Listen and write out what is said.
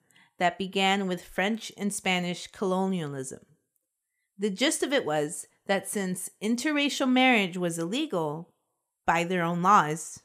that began with French and Spanish colonialism. The gist of it was that since interracial marriage was illegal by their own laws,